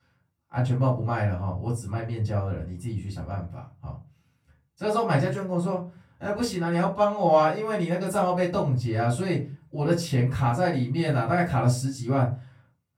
，安全帽不卖了哈、哦，我只卖面胶的，人，你自己去想办法哈、哦。这个时候买家居然跟我说，哎，不行了、啊，你要帮我啊，因为你那个账号被冻结啊，所以我的钱卡在里面了、啊，大概卡了十几万。